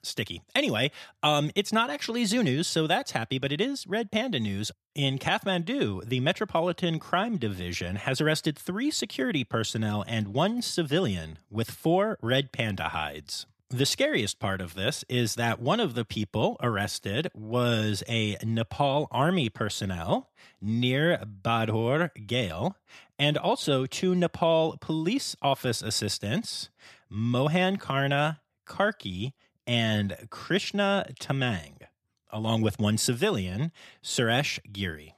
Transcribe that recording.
sticky. Anyway, um, it's not actually zoo news, so that's happy, but it is red panda news. In Kathmandu, the Metropolitan Crime Division has arrested three security personnel and one civilian with four red panda hides. The scariest part of this is that one of the people arrested was a Nepal Army personnel near Badhor Gale, and also two Nepal police office assistants, Mohan Karna, Karki, and Krishna Tamang, along with one civilian, Suresh Giri.